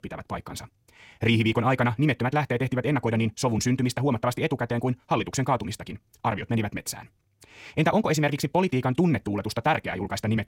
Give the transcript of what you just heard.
pitävät paikkansa? Riihiviikon aikana nimettömät lähteet tehtivät ennakoida niin sovun syntymistä huomattavasti etukäteen kuin hallituksen kaatumistakin. Arviot menivät metsään. Entä onko esimerkiksi politiikan tunnetuuletusta tärkeää julkaista